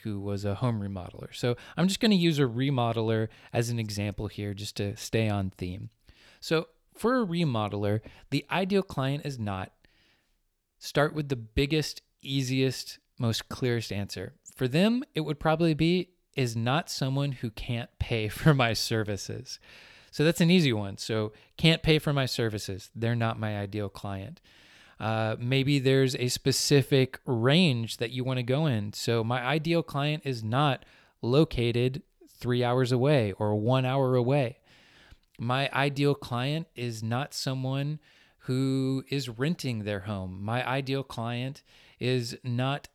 who was a home remodeler. So, I'm just gonna use a remodeler as an example here just to stay on theme. So, for a remodeler, the ideal client is not. Start with the biggest, easiest, most clearest answer. For them, it would probably be is not someone who can't pay for my services. So, that's an easy one. So, can't pay for my services. They're not my ideal client. Uh, maybe there's a specific range that you want to go in. So, my ideal client is not located three hours away or one hour away. My ideal client is not someone who is renting their home. My ideal client is not